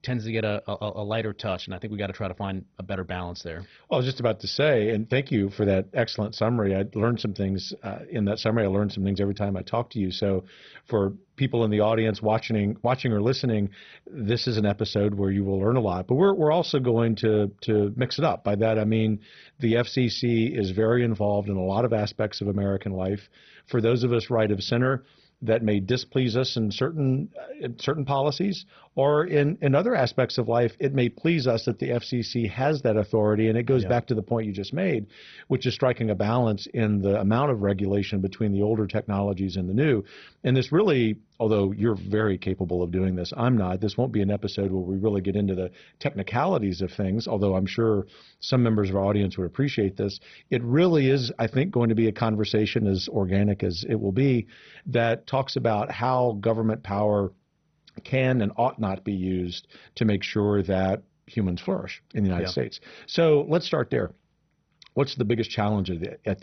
tends to get a, a, a lighter touch. And I think we got to try to find a better balance there. Well, I was just about to say, and thank you for that excellent summary. I learned some things uh, in that summary. I learned some things every time I talk to you. So for people in the audience watching, watching or listening, this is an episode where you will learn a lot. but we're we're also going to to mix it up by that. I mean, the FCC is very involved in a lot of aspects of American life. For those of us right of center, that may displease us in certain in certain policies. Or in, in other aspects of life, it may please us that the FCC has that authority. And it goes yeah. back to the point you just made, which is striking a balance in the amount of regulation between the older technologies and the new. And this really, although you're very capable of doing this, I'm not. This won't be an episode where we really get into the technicalities of things, although I'm sure some members of our audience would appreciate this. It really is, I think, going to be a conversation, as organic as it will be, that talks about how government power. Can and ought not be used to make sure that humans flourish in the United yeah. States. So let's start there. What's the biggest challenge of the, at